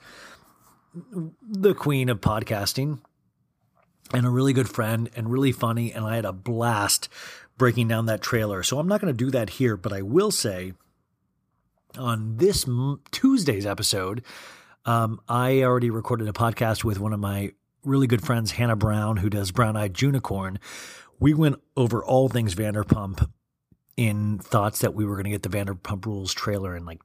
the queen of podcasting and a really good friend and really funny. And I had a blast breaking down that trailer. So I'm not going to do that here, but I will say, on this Tuesday's episode, um, I already recorded a podcast with one of my really good friends, Hannah Brown, who does Brown Eyed Unicorn. We went over all things Vanderpump in thoughts that we were going to get the Vanderpump Rules trailer in like